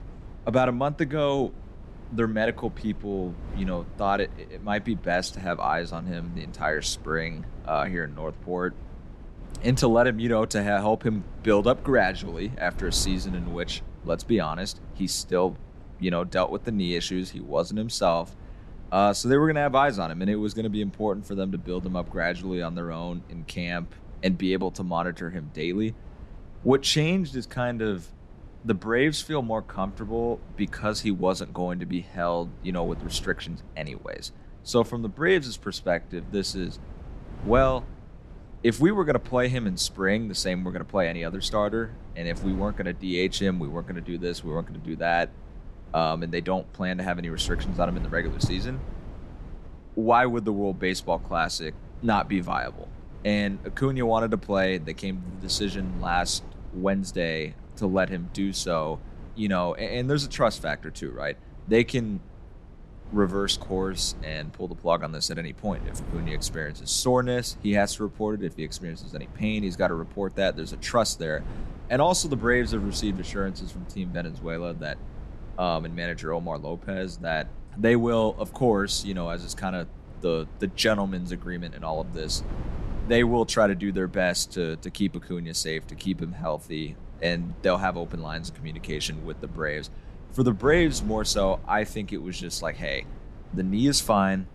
About a month ago, their medical people, you know, thought it it might be best to have eyes on him the entire spring uh, here in Northport, and to let him, you know, to help him build up gradually after a season in which, let's be honest, he still, you know, dealt with the knee issues. He wasn't himself. Uh, so they were going to have eyes on him and it was going to be important for them to build him up gradually on their own in camp and be able to monitor him daily what changed is kind of the braves feel more comfortable because he wasn't going to be held you know with restrictions anyways so from the braves perspective this is well if we were going to play him in spring the same we're going to play any other starter and if we weren't going to dh him we weren't going to do this we weren't going to do that um, and they don't plan to have any restrictions on him in the regular season. Why would the World Baseball Classic not be viable? And Acuna wanted to play. They came to the decision last Wednesday to let him do so. You know, and, and there's a trust factor too, right? They can reverse course and pull the plug on this at any point if Acuna experiences soreness, he has to report it. If he experiences any pain, he's got to report that. There's a trust there, and also the Braves have received assurances from Team Venezuela that. Um, and manager Omar Lopez, that they will, of course, you know, as is kind of the the gentleman's agreement in all of this, they will try to do their best to to keep Acuna safe, to keep him healthy, and they'll have open lines of communication with the Braves. For the Braves, more so, I think it was just like, hey, the knee is fine.